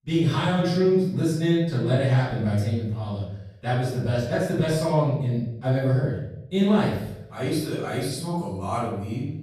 being high on shrooms, listening to Let It Happen by Tame and Paula. That was the best that's the best song in I've ever heard in life. I used to I used to smoke a lot of weed.